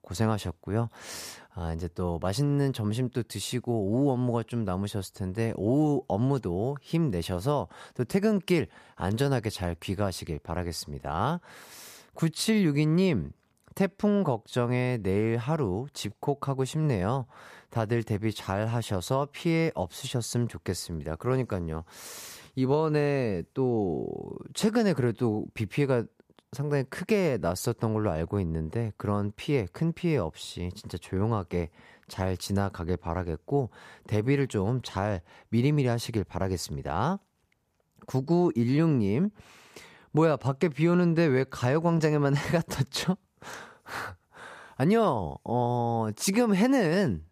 고생하셨고요. 아 이제 또 맛있는 점심 도 드시고 오후 업무가 좀 남으셨을 텐데 오후 업무도 힘 내셔서 또 퇴근길 안전하게 잘 귀가하시길 바라겠습니다. 9762님 태풍 걱정에 내일 하루 집콕하고 싶네요. 다들 대비 잘 하셔서 피해 없으셨으면 좋겠습니다. 그러니까요 이번에 또 최근에 그래도 비 피해가 상당히 크게 났었던 걸로 알고 있는데, 그런 피해, 큰 피해 없이 진짜 조용하게 잘 지나가길 바라겠고, 데뷔를 좀잘 미리미리 하시길 바라겠습니다. 9916님, 뭐야, 밖에 비 오는데 왜 가요광장에만 해가 떴죠? 아니요, 어, 지금 해는,